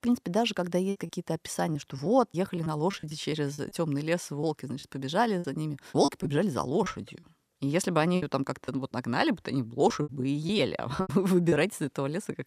принципе, даже когда есть какие-то описания, что вот, ехали на лошади через темный лес, волки, значит, побежали за ними. Волки побежали за лошадью. И если бы они ее там как-то вот нагнали, то они бы лошадь бы и ели. выбирайте из этого леса